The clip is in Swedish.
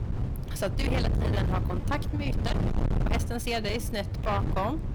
Så att du hela tiden har kontakt med ytter och hästen ser dig snett bakom